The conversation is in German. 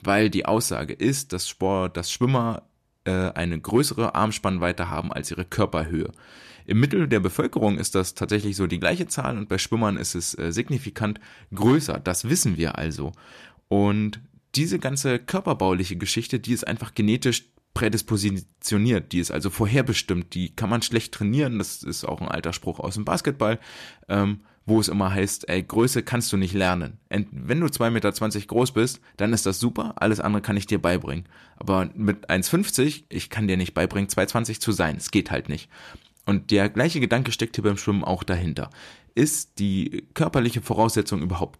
Weil die Aussage ist, dass, Sport, dass Schwimmer äh, eine größere Armspannweite haben als ihre Körperhöhe. Im Mittel der Bevölkerung ist das tatsächlich so die gleiche Zahl und bei Schwimmern ist es signifikant größer, das wissen wir also. Und diese ganze körperbauliche Geschichte, die ist einfach genetisch prädispositioniert, die ist also vorherbestimmt, die kann man schlecht trainieren, das ist auch ein alter Spruch aus dem Basketball, wo es immer heißt, ey, Größe kannst du nicht lernen. Wenn du 2,20 Meter groß bist, dann ist das super, alles andere kann ich dir beibringen. Aber mit 1,50, ich kann dir nicht beibringen, 2,20 zu sein, Es geht halt nicht. Und der gleiche Gedanke steckt hier beim Schwimmen auch dahinter. Ist die körperliche Voraussetzung überhaupt